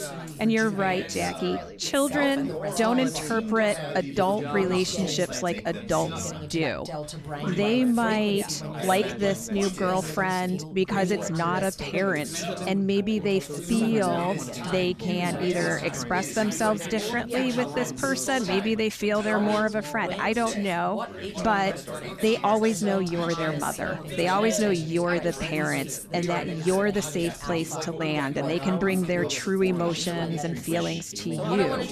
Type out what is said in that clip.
And you're right, Jackie. Children don't interpret adult relationships like adults do. They might like this new girlfriend because it's not a parent. And maybe they feel they can either express themselves differently with this person. Maybe they feel they're more of a friend. I don't know, but they always know you're their mother. They always know you're the parent and that you're the safe place to land and they can bring their true emotions and feelings to you.